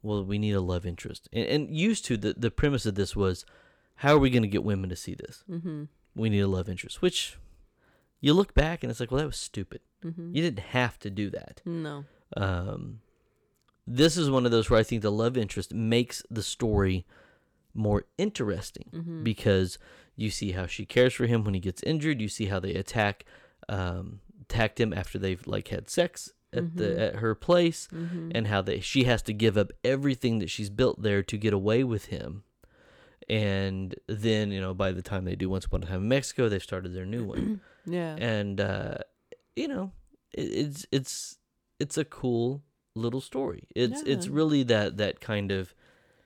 well we need a love interest and, and used to the, the premise of this was how are we going to get women to see this mm-hmm. we need a love interest which you look back and it's like well that was stupid you didn't have to do that. No. Um This is one of those where I think the love interest makes the story more interesting mm-hmm. because you see how she cares for him when he gets injured. You see how they attack, um, attacked him after they've like had sex at mm-hmm. the at her place, mm-hmm. and how they she has to give up everything that she's built there to get away with him. And then, you know, by the time they do Once Upon a Time in Mexico, they started their new one. yeah. And uh you know it's it's it's a cool little story it's yeah. it's really that that kind of